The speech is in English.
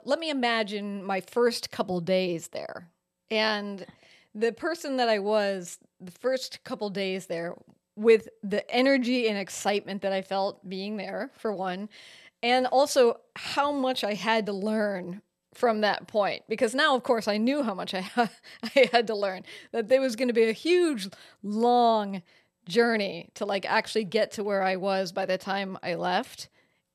let me imagine my first couple days there. And the person that i was the first couple days there with the energy and excitement that i felt being there for one and also how much i had to learn from that point because now of course i knew how much i had to learn that there was going to be a huge long journey to like actually get to where i was by the time i left